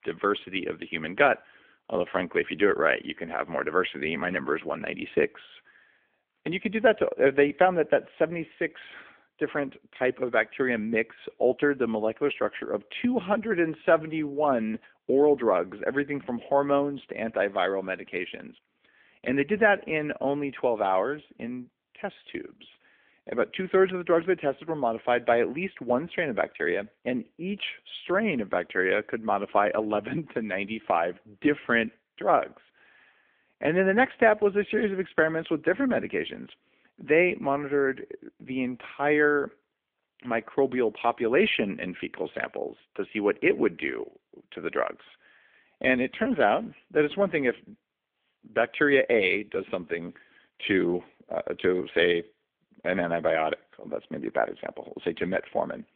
diversity of the human gut. Although frankly, if you do it right, you can have more diversity. My number is one ninety six. And you could do that to, they found that that 76 different type of bacteria mix altered the molecular structure of 271 oral drugs, everything from hormones to antiviral medications. And they did that in only 12 hours in test tubes. About two-thirds of the drugs they tested were modified by at least one strain of bacteria, and each strain of bacteria could modify 11 to 95 different drugs. And then the next step was a series of experiments with different medications. They monitored the entire microbial population in fecal samples to see what it would do to the drugs. And it turns out that it's one thing if bacteria A does something to uh, to say an antibiotic well, that's maybe a bad example Let's say to metformin